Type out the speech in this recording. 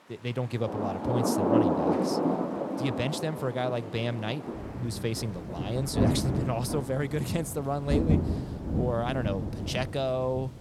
they, they don't give up a lot of points to the running backs. Do you bench them for a guy like Bam Knight, who's facing the Lions, who's actually been also very good against the run lately? Or, I don't know, Pacheco?